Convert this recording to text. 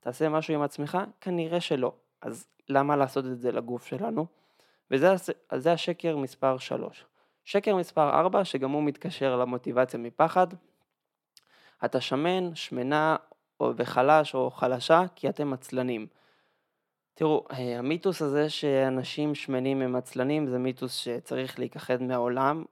תעשה משהו עם עצמך? כנראה שלא, אז למה לעשות את זה לגוף שלנו? וזה השקר מספר שלוש. שקר מספר 4 שגם הוא מתקשר למוטיבציה מפחד אתה שמן שמנה או וחלש או חלשה כי אתם עצלנים. תראו המיתוס הזה שאנשים שמנים הם עצלנים זה מיתוס שצריך להיכחד מהעולם